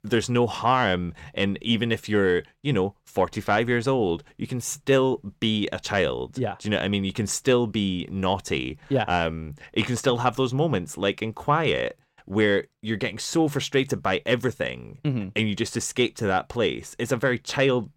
there's no harm and even if you're, you know, forty-five years old, you can still be a child. Yeah. Do you know what I mean? You can still be naughty. Yeah. Um you can still have those moments like in quiet where you're getting so frustrated by everything mm-hmm. and you just escape to that place. It's a very child